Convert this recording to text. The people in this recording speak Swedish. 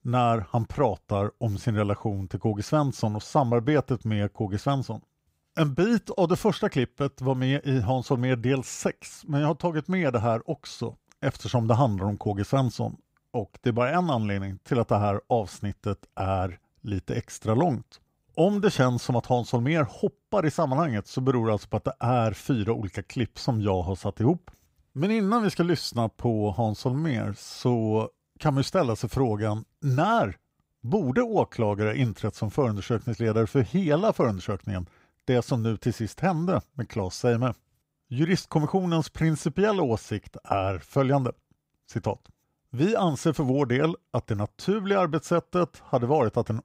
när han pratar om sin relation till k Svensson och samarbetet med KG Svensson. En bit av det första klippet var med i Hans Holmer del 6 men jag har tagit med det här också eftersom det handlar om KG Svensson och det är bara en anledning till att det här avsnittet är lite extra långt. Om det känns som att Hans Holmer hoppar i sammanhanget så beror det alltså på att det är fyra olika klipp som jag har satt ihop. Men innan vi ska lyssna på Hans Holmer så kan man ju ställa sig frågan när borde åklagare inträtt som förundersökningsledare för hela förundersökningen? Det som nu till sist hände med Claes Seime. Juristkommissionens principiella åsikt är följande citat Vi anser för vår del att det naturliga arbetssättet hade varit att en